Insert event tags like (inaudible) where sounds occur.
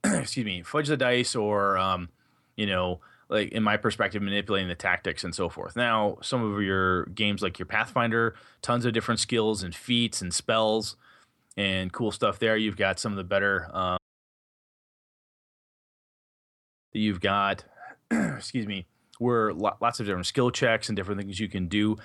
excuse me, fudge the dice, or, um, you know, like in my perspective, manipulating the tactics and so forth. Now, some of your games, like your Pathfinder, tons of different skills and feats and spells and cool stuff. There, you've got some of the better, um, that you've got. (coughs) excuse me. Were lots of different skill checks and different things you can do.